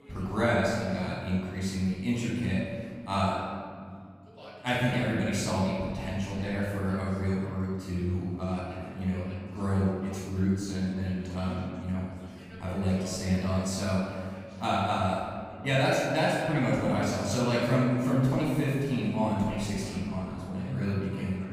progressed and got increasingly intricate, uh, I think everybody saw the potential there for a real group to, uh, you know, grow its roots and and um, you know have a leg to stand on. So, uh, uh, yeah, that's that's pretty much what I saw. So, like from, from 2015 on, 2016 on is when mm-hmm. it really became